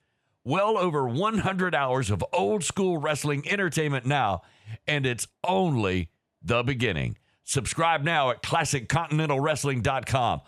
Well over 100 hours of old school wrestling entertainment now, and it's only the beginning. Subscribe now at classiccontinentalwrestling.com.